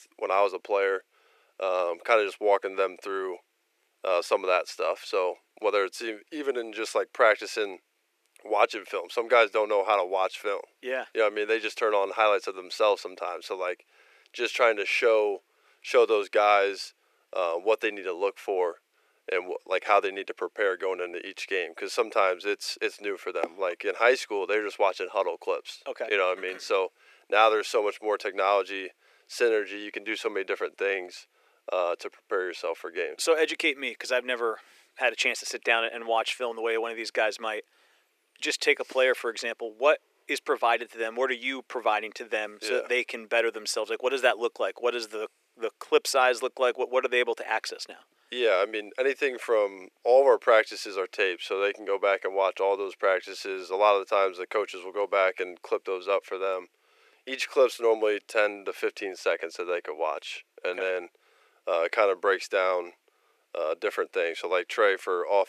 when I was a player, um, kind of just walking them through uh, some of that stuff. So whether it's even in just like practicing watching film, some guys don't know how to watch film. Yeah. You know what I mean? They just turn on highlights of themselves sometimes. So like just trying to show. Show those guys uh, what they need to look for, and w- like how they need to prepare going into each game. Because sometimes it's it's new for them. Like in high school, they're just watching huddle clips. Okay, you know what I mean. Mm-hmm. So now there's so much more technology synergy. You can do so many different things uh, to prepare yourself for games. So educate me because I've never had a chance to sit down and watch film the way one of these guys might. Just take a player, for example. What is provided to them? What are you providing to them so yeah. that they can better themselves? Like what does that look like? What is the the clip size look like? What are they able to access now? Yeah, I mean, anything from all of our practices are taped, so they can go back and watch all those practices. A lot of the times, the coaches will go back and clip those up for them. Each clip's normally 10 to 15 seconds that they could watch, and okay. then uh, it kind of breaks down uh, different things. So, like Trey for